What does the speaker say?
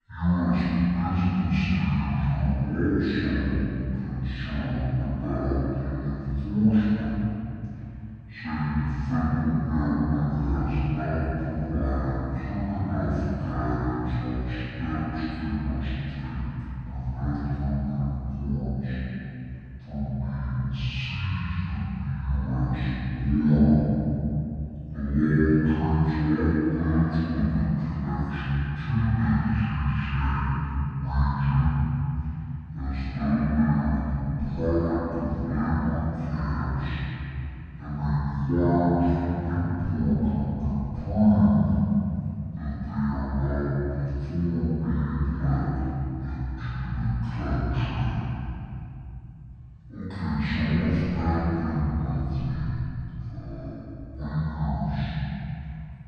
US business leaders are also concerned about the enforcement, saying the federal government has not provided clear enough guidance on steps they must take to prevent their imports from being seized at the US border. The law treats all goods with a connection to the Xinjiang region as though they are the product of labor camps and requires the importer to prove that they are not before being let into the country. Okay, so what's happening with the uh, Uyghurs